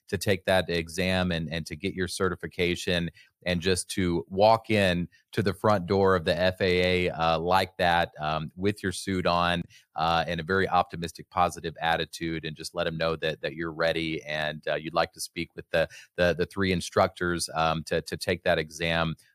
to take that exam and and to get your certification and just to walk in. To the front door of the FAA, uh, like that, um, with your suit on uh, and a very optimistic, positive attitude, and just let them know that that you're ready and uh, you'd like to speak with the the, the three instructors um, to, to take that exam. Uh,